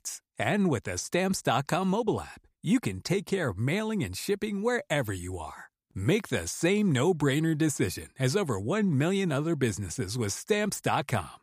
And with the Stamps.com mobile app, you can take care of mailing and shipping wherever you are. Make the same no brainer decision as over 1 million other businesses with Stamps.com.